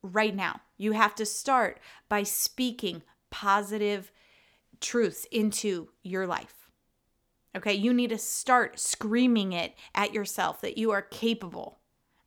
Right now, you have to start by speaking positive truths into your life. Okay, you need to start screaming it at yourself that you are capable